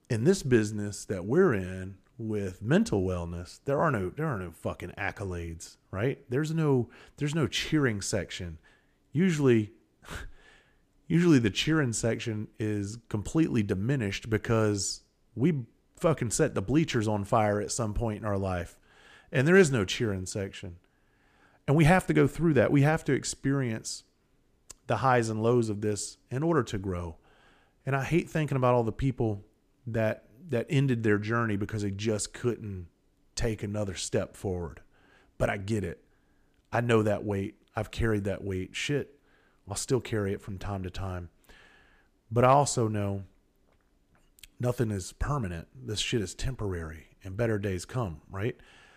in this business that we're in with mental wellness. There are no there are no fucking accolades, right? There's no there's no cheering section. Usually usually the cheering section is completely diminished because we fucking set the bleachers on fire at some point in our life. And there is no cheering section, and we have to go through that. We have to experience the highs and lows of this in order to grow, and I hate thinking about all the people that that ended their journey because they just couldn't take another step forward. But I get it. I know that weight, I've carried that weight, shit, I'll still carry it from time to time. but I also know nothing is permanent. this shit is temporary, and better days come, right